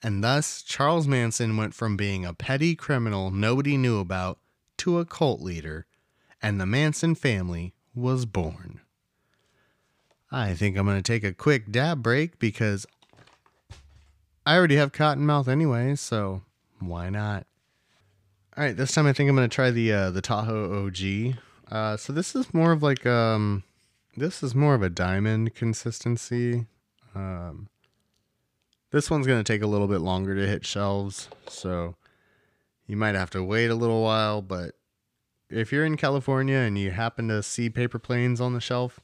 and thus charles manson went from being a petty criminal nobody knew about to a cult leader and the manson family was born i think i'm going to take a quick dab break because i already have cotton mouth anyway so why not all right this time i think i'm going to try the uh, the tahoe og uh so this is more of like um this is more of a diamond consistency um this one's going to take a little bit longer to hit shelves, so you might have to wait a little while. But if you're in California and you happen to see paper planes on the shelf,